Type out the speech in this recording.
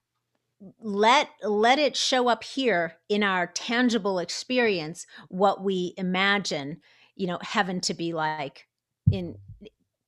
Let let it show up here in our tangible experience what we imagine, you know, heaven to be like in